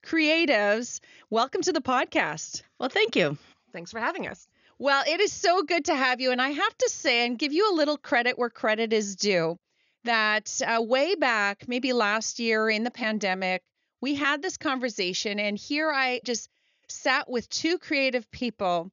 Creatives. Welcome to the podcast. Well, thank you. Thanks for having us. Well, it is so good to have you and I have to say and give you a little credit where credit is due. That uh, way back, maybe last year in the pandemic, we had this conversation, and here I just sat with two creative people,